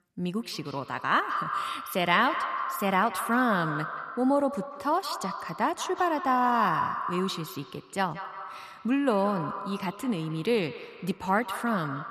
미국식으로다가 set out, set out from. 뭐뭐로부터 시작하다 출발하다. 외우실 수 있겠죠? 물론 이 같은 의미를 depart from